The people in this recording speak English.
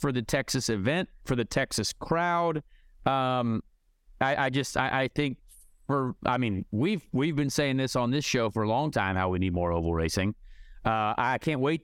for the Texas event, for the Texas crowd. Um, I, I just, I, I think. I mean, we've, we've been saying this on this show for a long time how we need more oval racing. Uh, I can't wait